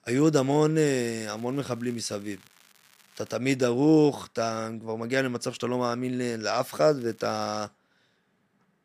היו עוד המון, אה, המון מחבלים מסביב. אתה תמיד ערוך, אתה כבר מגיע למצב שאתה לא מאמין לאף אחד, ואתה...